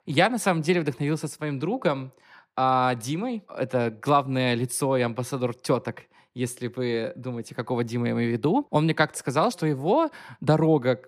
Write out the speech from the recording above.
Я на самом деле вдохновился своим другом а Димой, это главное лицо и амбассадор теток, если вы думаете, какого Дима я имею в виду. Он мне как-то сказал, что его дорога к